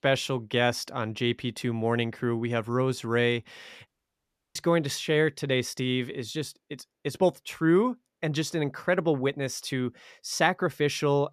guest on JP Two Morning Crew. We have Rose Ray, she's going to share today, Steve, is just it's it's both true and just an incredible witness to sacrificial